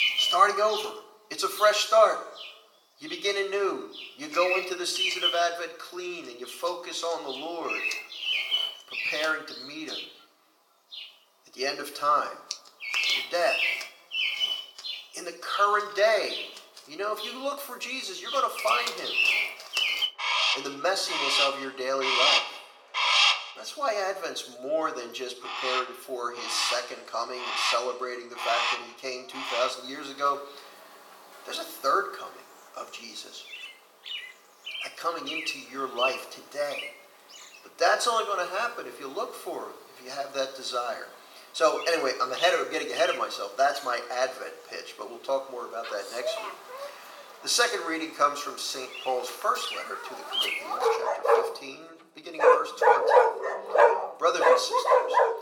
Starting over. It's a fresh start. You begin anew. You go into the season of Advent clean and you focus on the Lord, preparing to meet Him at the end of time, at your death, in the current day. You know, if you look for Jesus, you're going to find Him in the messiness of your daily life. That's why Advent's more than just preparing for His second coming and celebrating the fact that He came 2,000 years ago, there's a third coming. Of Jesus, like coming into your life today. But that's only going to happen if you look for Him, if you have that desire. So, anyway, I'm, ahead of, I'm getting ahead of myself. That's my Advent pitch, but we'll talk more about that next week. The second reading comes from St. Paul's first letter to the Corinthians, chapter 15, beginning in verse 20. Brothers and sisters,